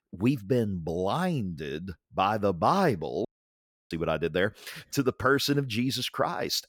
we've been blinded by the bible see what i did there to the person of Jesus Christ